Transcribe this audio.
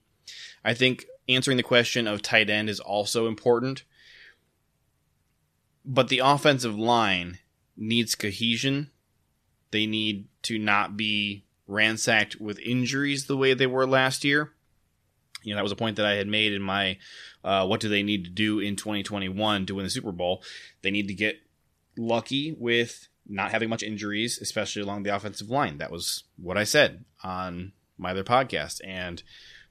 I think answering the question of tight end is also important. But the offensive line needs cohesion. They need to not be ransacked with injuries the way they were last year. You know, that was a point that I had made in my uh, what do they need to do in 2021 to win the Super Bowl? They need to get lucky with. Not having much injuries especially along the offensive line that was what I said on my other podcast and